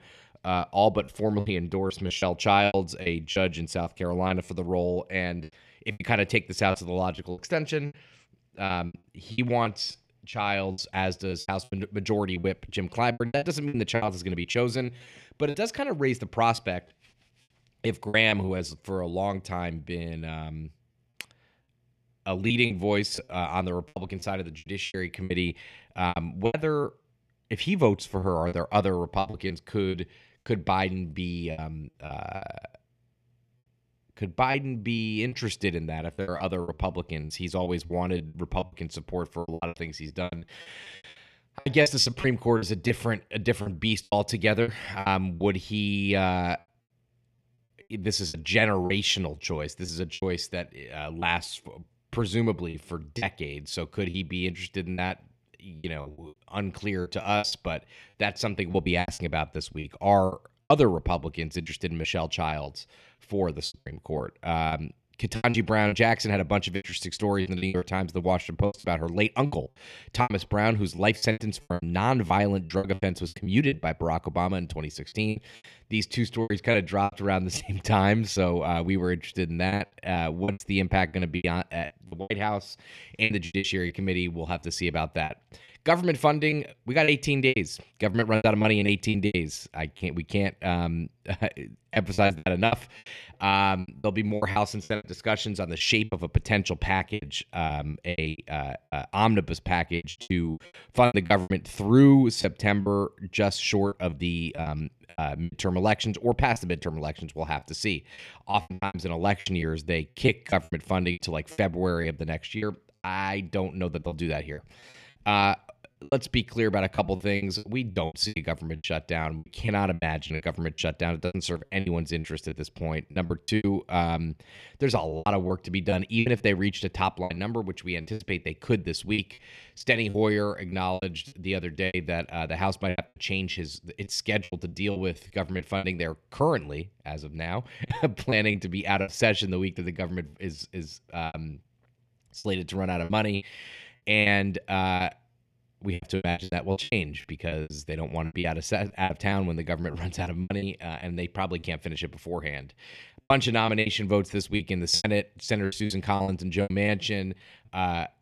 uh, all but formally endorsed Michelle Childs, a judge in South Carolina, for the role. And if you kind of take this out to the logical extension, um, he wants Childs, as does House Majority Whip Jim Clyburn. That doesn't mean the Childs is going to be chosen, but it does kind of raise the prospect. If Graham, who has for a long time been um, a leading voice uh, on the Republican side of the Judiciary Committee, um, whether if he votes for her, or there are there other Republicans could? Could Biden be um, uh, could Biden be interested in that if there are other Republicans he's always wanted Republican support for a lot of things he's done I guess the Supreme Court is a different a different beast altogether um, would he uh, this is a generational choice this is a choice that uh, lasts presumably for decades so could he be interested in that? you know, unclear to us, but that's something we'll be asking about this week. Are other Republicans interested in Michelle Childs for the Supreme Court? Um Brown Jackson had a bunch of interesting stories in the New York Times, the Washington Post about her late uncle, Thomas Brown, whose life sentence for a nonviolent drug offense was commuted by Barack Obama in 2016. These two stories kind of dropped around the same time, so uh, we were interested in that. Uh, what's the impact going to be on at the White House and the Judiciary Committee? We'll have to see about that. Government funding—we got 18 days. Government runs out of money in 18 days. I can't. We can't um, emphasize that enough. Um, there'll be more House and Senate discussions on the shape of a potential package, um, a uh, uh, omnibus package to fund the government through September, just short of the. Um, uh, midterm elections or past the midterm elections, we'll have to see. Oftentimes in election years, they kick government funding to like February of the next year. I don't know that they'll do that here. Uh, let's be clear about a couple things we don't see a government shutdown we cannot imagine a government shutdown it doesn't serve anyone's interest at this point number two um, there's a lot of work to be done even if they reached a top line number which we anticipate they could this week Steny Hoyer acknowledged the other day that uh, the house might have to change his its schedule to deal with government funding they're currently as of now planning to be out of session the week that the government is is um, slated to run out of money and uh we have to imagine that will change because they don't want to be out of se- out of town when the government runs out of money, uh, and they probably can't finish it beforehand. A bunch of nomination votes this week in the Senate. Senator Susan Collins and Joe Manchin uh,